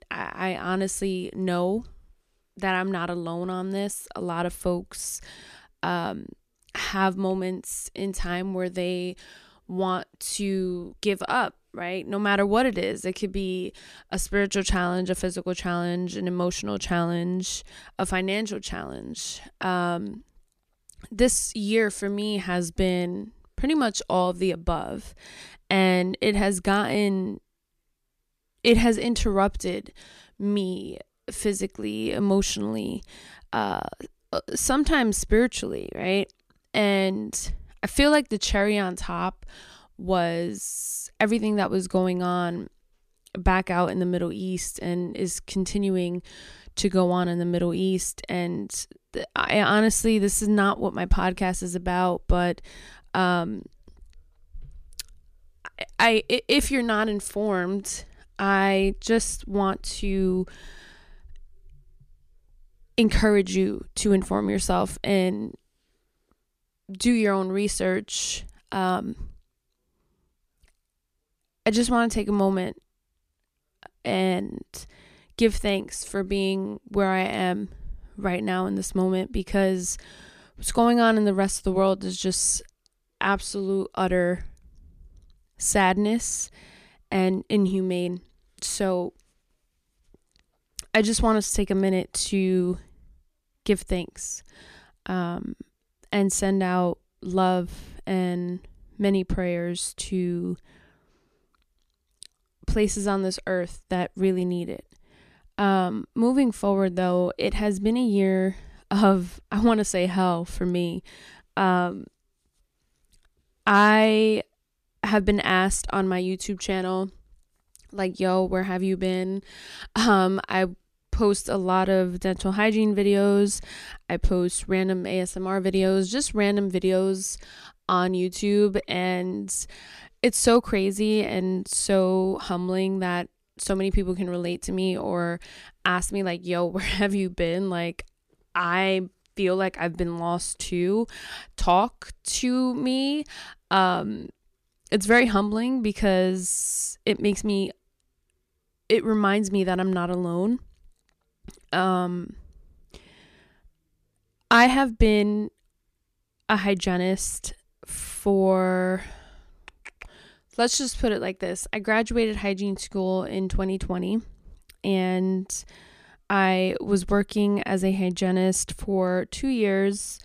i, I honestly know that i'm not alone on this a lot of folks um, have moments in time where they want to give up Right, no matter what it is, it could be a spiritual challenge, a physical challenge, an emotional challenge, a financial challenge. Um, this year for me has been pretty much all of the above, and it has gotten it has interrupted me physically, emotionally, uh, sometimes spiritually. Right, and I feel like the cherry on top was everything that was going on back out in the Middle East and is continuing to go on in the Middle East. And th- I honestly, this is not what my podcast is about, but um, I, I if you're not informed, I just want to encourage you to inform yourself and do your own research. Um, I just want to take a moment and give thanks for being where I am right now in this moment because what's going on in the rest of the world is just absolute, utter sadness and inhumane. So I just want us to take a minute to give thanks um, and send out love and many prayers to. Places on this earth that really need it. Um, moving forward, though, it has been a year of, I want to say, hell for me. Um, I have been asked on my YouTube channel, like, yo, where have you been? Um, I post a lot of dental hygiene videos. I post random ASMR videos, just random videos on YouTube. And it's so crazy and so humbling that so many people can relate to me or ask me, like, yo, where have you been? Like, I feel like I've been lost to talk to me. Um, it's very humbling because it makes me, it reminds me that I'm not alone. Um, I have been a hygienist for let's just put it like this i graduated hygiene school in 2020 and i was working as a hygienist for two years